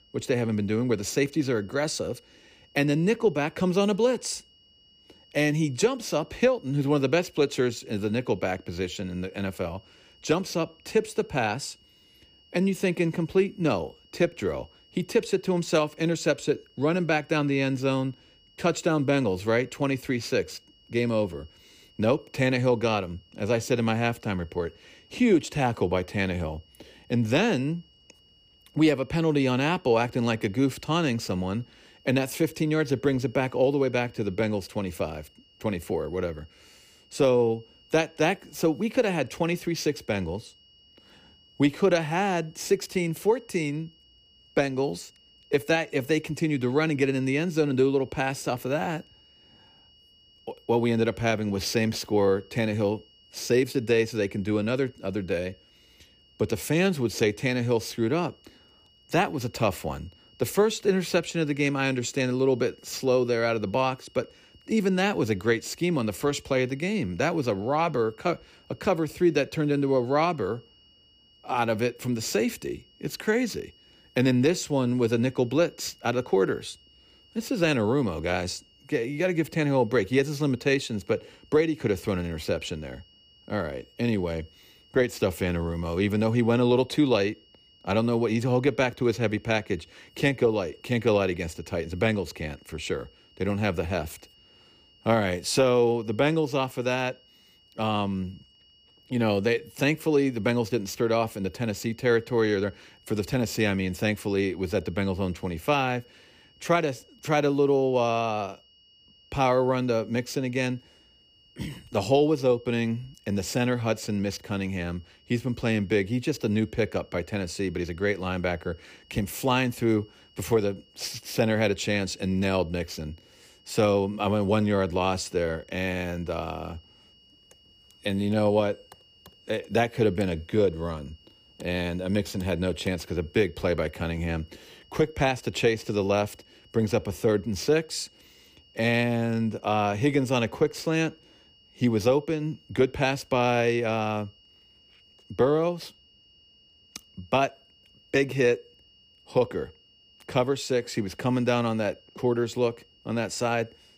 which they haven't been doing, where the safeties are aggressive. And the nickelback comes on a blitz. And he jumps up, Hilton, who's one of the best blitzers in the nickelback position in the NFL, jumps up, tips the pass, and you think incomplete? No, tip drill. He tips it to himself, intercepts it, running back down the end zone, touchdown Bengals, right? 23 6, game over. Nope, Tannehill got him, as I said in my halftime report. Huge tackle by Tannehill. And then. We have a penalty on Apple acting like a goof taunting someone, and that's 15 yards, it brings it back all the way back to the Bengals 25, 24, whatever. So that that so we could have had 23-6 Bengals. We could have had 16-14 Bengals. If that if they continued to run and get it in the end zone and do a little pass off of that, what we ended up having was same score. Tannehill saves the day so they can do another other day. But the fans would say Tannehill screwed up. That was a tough one. The first interception of the game, I understand, a little bit slow there out of the box, but even that was a great scheme on the first play of the game. That was a robber, a cover three that turned into a robber out of it from the safety. It's crazy. And then this one with a nickel blitz out of the quarters. This is Anarumo, guys. You got to give Tannehill a break. He has his limitations, but Brady could have thrown an interception there. All right. Anyway, great stuff, Anarumo. Even though he went a little too late. I don't know what he he oh, get back to his heavy package. Can't go light, can't go light against the Titans. The Bengals can't, for sure. They don't have the heft. All right, so the Bengals off of that. Um, you know, they, thankfully, the Bengals didn't start off in the Tennessee territory or for the Tennessee, I mean, thankfully, it was at the Bengals zone 25. tried a, tried a little uh, power run to mix in again. the hole was opening. In the center Hudson missed Cunningham. He's been playing big. He's just a new pickup by Tennessee, but he's a great linebacker. Came flying through before the center had a chance and nailed Mixon. So I went one yard loss there. And, uh, and you know what? It, that could have been a good run. And Mixon uh, had no chance because a big play by Cunningham. Quick pass to Chase to the left brings up a third and six. And uh, Higgins on a quick slant he was open good pass by uh, burrows but big hit hooker cover six he was coming down on that quarters look on that side